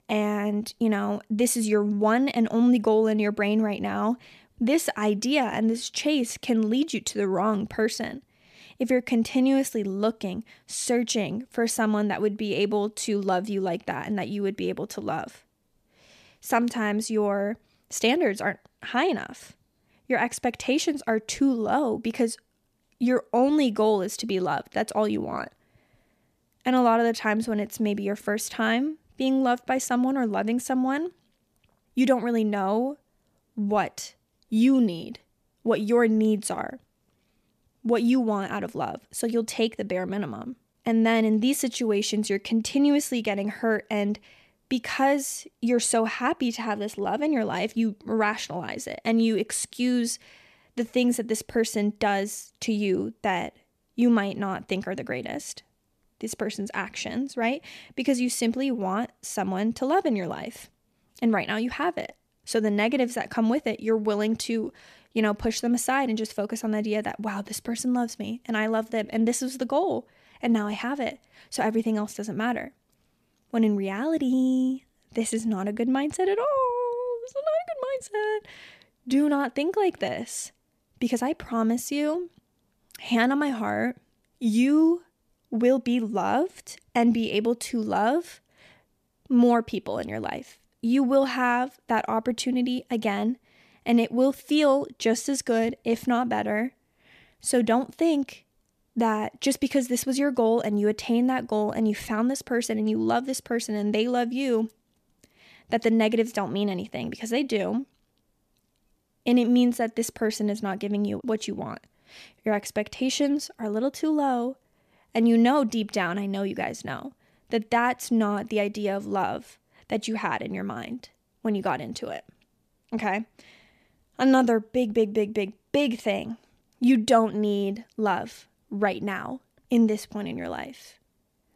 and you know, this is your one and only goal in your brain right now, this idea and this chase can lead you to the wrong person. If you're continuously looking, searching for someone that would be able to love you like that and that you would be able to love Sometimes your standards aren't high enough. Your expectations are too low because your only goal is to be loved. That's all you want. And a lot of the times, when it's maybe your first time being loved by someone or loving someone, you don't really know what you need, what your needs are, what you want out of love. So you'll take the bare minimum. And then in these situations, you're continuously getting hurt and because you're so happy to have this love in your life you rationalize it and you excuse the things that this person does to you that you might not think are the greatest this person's actions right because you simply want someone to love in your life and right now you have it so the negatives that come with it you're willing to you know push them aside and just focus on the idea that wow this person loves me and i love them and this is the goal and now i have it so everything else doesn't matter when in reality, this is not a good mindset at all. This is not a good mindset. Do not think like this because I promise you, hand on my heart, you will be loved and be able to love more people in your life. You will have that opportunity again and it will feel just as good, if not better. So don't think. That just because this was your goal and you attained that goal and you found this person and you love this person and they love you, that the negatives don't mean anything because they do. And it means that this person is not giving you what you want. Your expectations are a little too low. And you know, deep down, I know you guys know that that's not the idea of love that you had in your mind when you got into it. Okay. Another big, big, big, big, big thing you don't need love. Right now, in this point in your life,